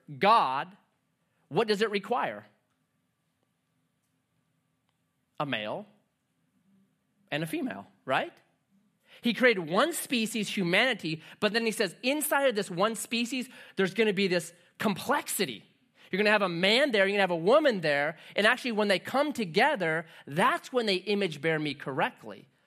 God, what does it require? A male and a female, right? He created one species, humanity, but then he says inside of this one species, there's gonna be this complexity. You're gonna have a man there, you're gonna have a woman there, and actually when they come together, that's when they image bear me correctly.